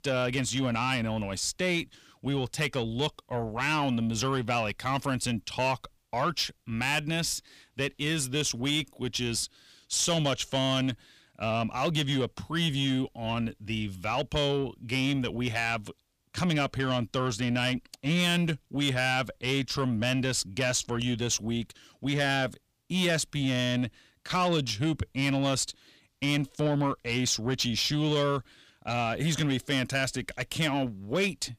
uh, against you and I in Illinois State. We will take a look around the Missouri Valley Conference and talk arch madness that is this week, which is so much fun um, i'll give you a preview on the valpo game that we have coming up here on thursday night and we have a tremendous guest for you this week we have espn college hoop analyst and former ace richie schuler uh, he's going to be fantastic i can't wait